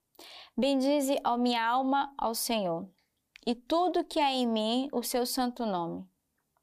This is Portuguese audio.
Bendize, ó minha alma, ao Senhor, e tudo que há em mim, o seu santo nome.